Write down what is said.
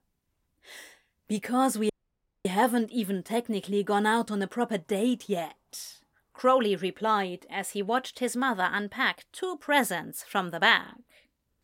Because we haven't even technically gone out on a proper date yet, Crowley replied as he watched his mother unpack two presents from the bag.